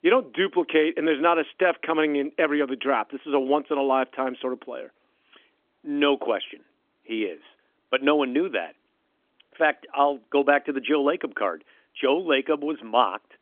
you don't duplicate and there's not a Steph coming in every other draft. This is a once in a lifetime sort of player. No question. He is but no one knew that. In fact, I'll go back to the Joe Lacob card. Joe Lacob was mocked